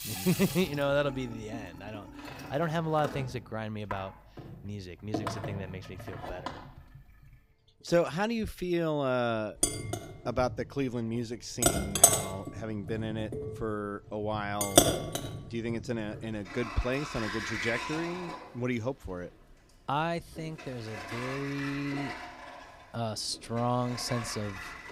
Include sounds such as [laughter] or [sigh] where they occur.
You know? [laughs] you know, that'll be the end. I don't, I don't have a lot of things that grind me about music. Music's the thing that makes me feel better. So, how do you feel uh, about the Cleveland music scene now? Having been in it for a while, do you think it's in a in a good place on a good trajectory? What do you hope for it? I think there's a very, uh, strong sense of